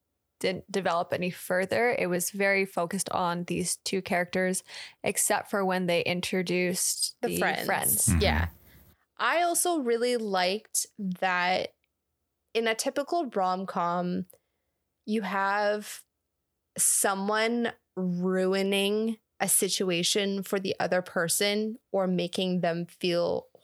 didn't develop any further. It was very focused on these two characters, except for when they introduced the, the friends. friends. Mm-hmm. Yeah. I also really liked that in a typical rom com, you have someone ruining a situation for the other person or making them feel